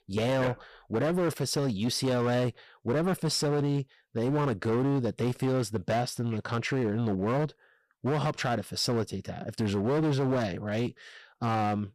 Yale, yeah. whatever facility UCLA, whatever facility they want to go to that they feel is the best in the country or in the world We'll help try to facilitate that. If there's a will, there's a way, right? Um,